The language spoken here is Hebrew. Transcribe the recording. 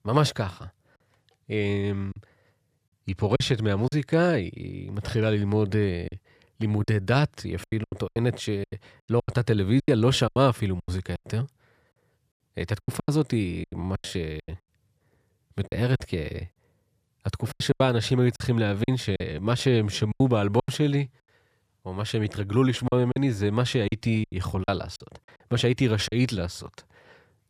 ממש ככה. Um, היא פורשת מהמוזיקה, היא מתחילה ללמוד uh, לימודי דת, היא אפילו טוענת שלא ראתה טלוויזיה, לא שמעה אפילו מוזיקה יותר. את התקופה הזאת היא ממש מתארת כ... התקופה שבה אנשים היו צריכים להבין שמה שהם שמעו באלבום שלי, או מה שהם התרגלו לשמוע ממני, זה מה שהייתי יכולה לעשות. מה שהייתי רשאית לעשות.